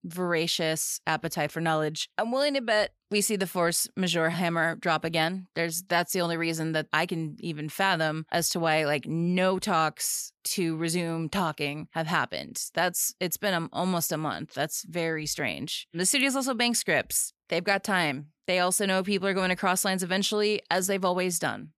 voracious appetite for knowledge. I'm willing to bet we see the force majeure hammer drop again. There's that's the only reason that I can even fathom as to why like no talks to resume talking have happened. That's it's been a, almost a month. That's very strange. The is also bank scripts. They've got time. They also know people are going to cross lines eventually, as they've always done.